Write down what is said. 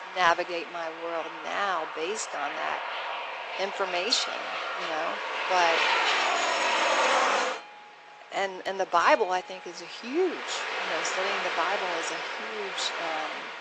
navigate my world now based on that information, you know, but, and, and the Bible, I think is a huge, you know, studying the Bible is a huge um,